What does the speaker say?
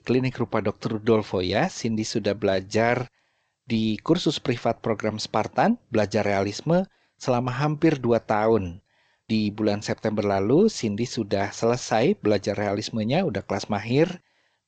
Klinik Rupa Dr. Dolfo ya Cindy sudah belajar di kursus privat program Spartan belajar realisme selama hampir 2 tahun. Di bulan September lalu Cindy sudah selesai belajar realismenya, udah kelas mahir